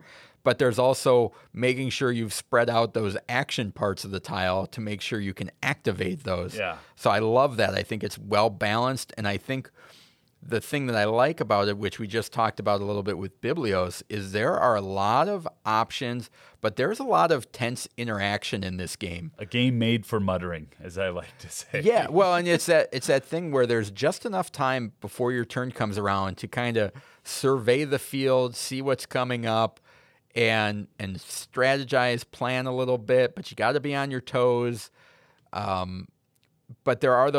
but there's also making sure you've spread out those action parts of the tile to make sure you can activate those yeah. so i love that i think it's well balanced and i think the thing that I like about it, which we just talked about a little bit with Biblios, is there are a lot of options, but there's a lot of tense interaction in this game. A game made for muttering, as I like to say. yeah. Well, and it's that it's that thing where there's just enough time before your turn comes around to kinda survey the field, see what's coming up and and strategize, plan a little bit, but you gotta be on your toes. Um but there are